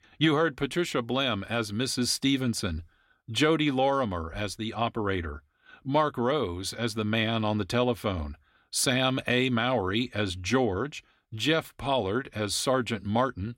You heard Patricia Blim as Mrs. Stevenson, Jody Lorimer as the operator, Mark Rose as the man on the telephone. Sam A. Mowry as George, Jeff Pollard as Sergeant Martin,